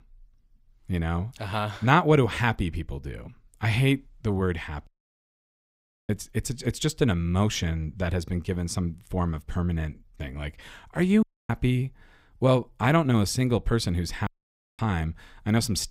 you know uh-huh. not what do happy people do i hate the word happy it's it's it's just an emotion that has been given some form of permanent thing like are you happy well, I don't know a single person who's happy time. I know some